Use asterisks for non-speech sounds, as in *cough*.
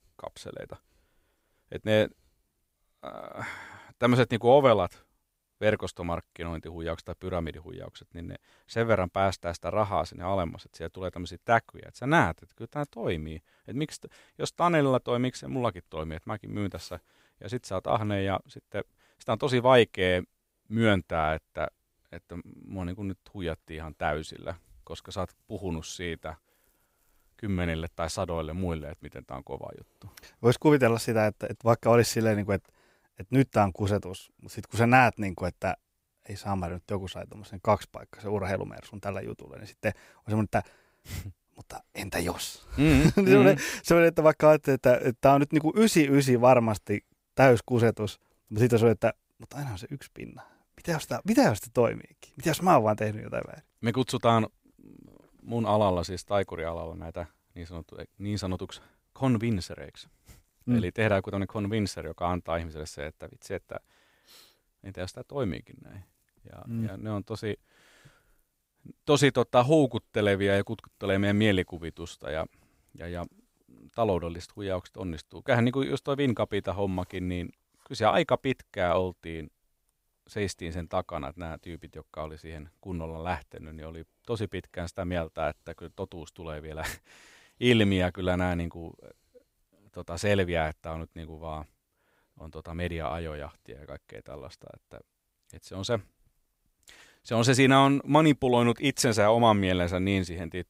kapseleita. Että ne äh, tämmöiset niin ovelat, verkostomarkkinointihuijaukset tai pyramidihuijaukset, niin ne sen verran päästää sitä rahaa sinne alemmas, että siellä tulee tämmöisiä täkyjä, että sä näet, että kyllä tämä toimii. Että miksi, jos Tanelilla toimii, miksi se mullakin toimii, että mäkin myyn tässä. Ja sitten sä oot ahne, ja sitten sitä on tosi vaikea myöntää, että että mua niin nyt huijatti ihan täysillä, koska sä oot puhunut siitä kymmenille tai sadoille muille, että miten tämä on kova juttu. Voisi kuvitella sitä, että, että, vaikka olisi silleen, niin kuin, että, että, nyt tämä on kusetus, mutta sitten kun sä näet, niin kuin, että ei saa määrin, että joku sai paikkaa, kaksipaikkaisen urheilumersun tällä jutulla, niin sitten on semmoinen, että mutta entä jos? Mm-hmm. *laughs* se mm-hmm. niin se oli, että vaikka että tämä on nyt niinku 99 varmasti täyskusetus, mutta sitten se että mutta aina se yksi pinna mitä jos, sitä, mitä jos sitä toimiikin? Mitä jos mä oon vaan tehnyt jotain väärin? Me kutsutaan mun alalla, siis taikurialalla näitä niin, sanotu, niin sanotuksi konvinsereiksi. Mm. Eli tehdään joku tämmöinen konvinseri, joka antaa ihmiselle se, että vitsi, että mitä jos tämä toimiikin näin. Ja, mm. ja, ne on tosi, tosi tota, houkuttelevia ja kutkuttelee meidän mielikuvitusta ja, ja, ja, taloudelliset huijaukset onnistuu. Kähän niin kuin just toi Vinkapita-hommakin, niin kyllä aika pitkään oltiin seistiin sen takana, että nämä tyypit, jotka oli siihen kunnolla lähtenyt, niin oli tosi pitkään sitä mieltä, että kyllä totuus tulee vielä ilmi, ja kyllä nämä niin kuin, tota selviää, että on nyt niin kuin vaan tota media-ajojahtia ja kaikkea tällaista. Että, että se, on se. se on se, siinä on manipuloinut itsensä ja oman mielensä niin siihen